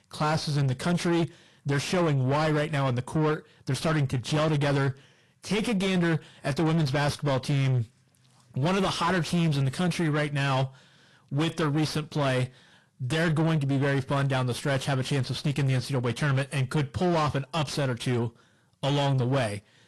classes in the country. They're showing why right now on the court. They're starting to gel together. Take a gander at the women's basketball team, one of the hotter teams in the country right now with their recent play. They're going to be very fun down the stretch, have a chance of sneaking the NCAA tournament, and could pull off an upset or two along the way.